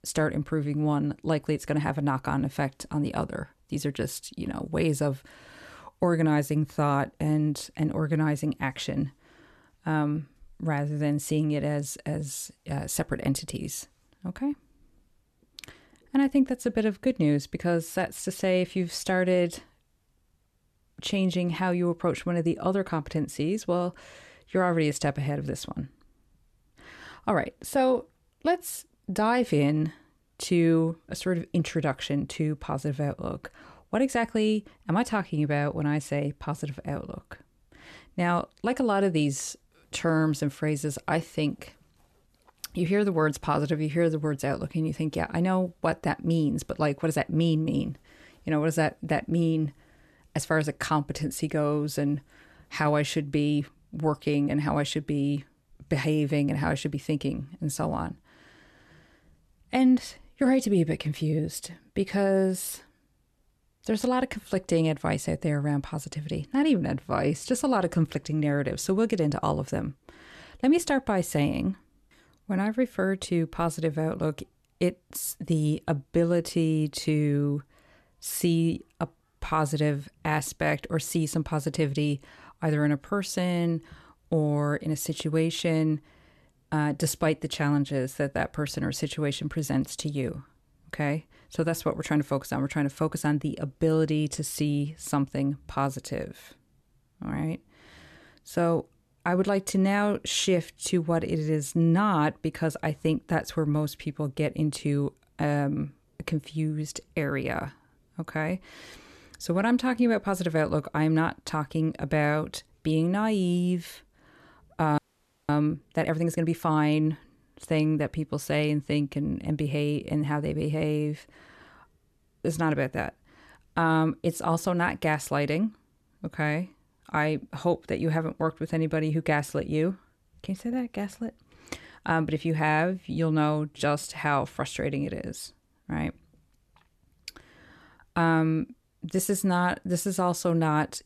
start improving one likely it's going to have a knock-on effect on the other these are just, you know, ways of organizing thought and, and organizing action, um, rather than seeing it as as uh, separate entities. Okay. And I think that's a bit of good news because that's to say, if you've started changing how you approach one of the other competencies, well, you're already a step ahead of this one. All right, so let's dive in to a sort of introduction to positive outlook what exactly am i talking about when i say positive outlook now like a lot of these terms and phrases i think you hear the words positive you hear the words outlook and you think yeah i know what that means but like what does that mean mean you know what does that that mean as far as a competency goes and how i should be working and how i should be behaving and how i should be thinking and so on and right to be a bit confused because there's a lot of conflicting advice out there around positivity not even advice just a lot of conflicting narratives so we'll get into all of them let me start by saying when i refer to positive outlook it's the ability to see a positive aspect or see some positivity either in a person or in a situation uh, despite the challenges that that person or situation presents to you. Okay. So that's what we're trying to focus on. We're trying to focus on the ability to see something positive. All right. So I would like to now shift to what it is not because I think that's where most people get into um, a confused area. Okay. So when I'm talking about positive outlook, I'm not talking about being naive. Um, that everything is going to be fine, thing that people say and think and, and behave and how they behave. It's not about that. Um, it's also not gaslighting, okay? I hope that you haven't worked with anybody who gaslit you. Can you say that, gaslit? Um, but if you have, you'll know just how frustrating it is, right? Um, this is not this is also not